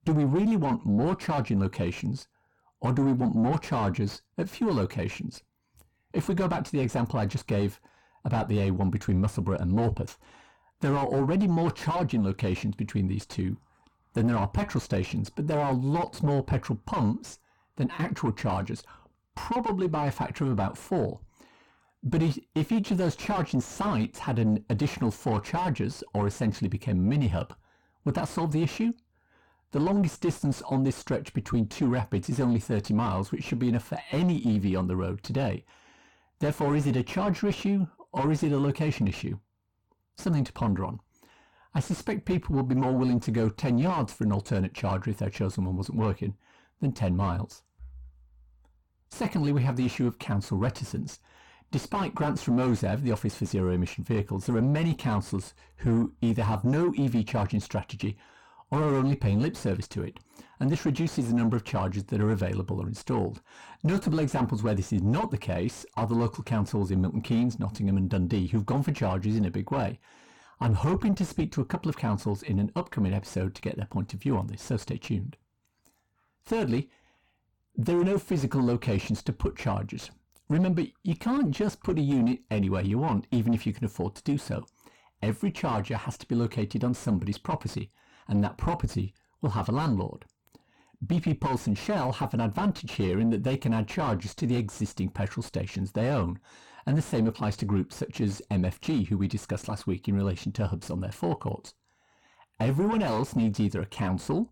Do we really want more charging locations, or do we want more chargers at fewer locations? If we go back to the example I just gave about the A1 between Musselburgh and Morpeth, there are already more charging locations between these two than there are petrol stations, but there are lots more petrol pumps than actual chargers. Probably by a factor of about four. But if each of those charging sites had an additional four chargers or essentially became a mini hub, would that solve the issue? The longest distance on this stretch between two rapids is only 30 miles, which should be enough for any EV on the road today. Therefore, is it a charger issue or is it a location issue? Something to ponder on. I suspect people would be more willing to go 10 yards for an alternate charger if their chosen one wasn't working than 10 miles. Secondly, we have the issue of council reticence. Despite grants from OZEV, the Office for Zero Emission Vehicles, there are many councils who either have no EV charging strategy or are only paying lip service to it, and this reduces the number of charges that are available or installed. Notable examples where this is not the case are the local councils in Milton Keynes, Nottingham, and Dundee, who've gone for charges in a big way. I'm hoping to speak to a couple of councils in an upcoming episode to get their point of view on this, so stay tuned. Thirdly, there are no physical locations to put chargers. Remember, you can't just put a unit anywhere you want, even if you can afford to do so. Every charger has to be located on somebody's property, and that property will have a landlord. BP Pulse and Shell have an advantage here in that they can add chargers to the existing petrol stations they own, and the same applies to groups such as MFG, who we discussed last week in relation to hubs on their forecourts. Everyone else needs either a council